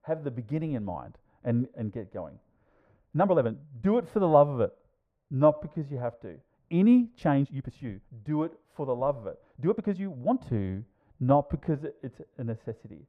Have the beginning in mind and, and get going. Number eleven, do it for the love of it, not because you have to. Any change you pursue, do it for the love of it. Do it because you want to. Not because it's a necessity.